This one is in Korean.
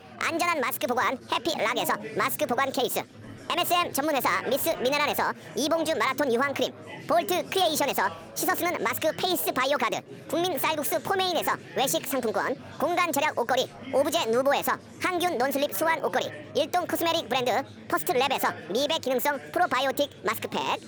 안전한 마스크 보관 해피락에서 마스크 보관 케이스, MSM 전문회사 미스미네랄에서 이봉주 마라톤 유황크림, 볼트 크리에이션에서 시서 쓰는 마스크 페이스 바이오 가드, 국민 쌀국수 포메인에서 외식 상품권, 공간 절약 옷걸이 오브제 누보에서 항균 논슬립 수완 옷걸이, 일동 코스메릭 브랜드 퍼스트 랩에서 미백 기능성 프로바이오틱 마스크팩,